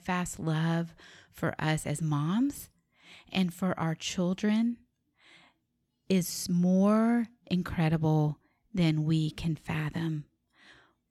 love for us as moms and for our children is more incredible than we can fathom.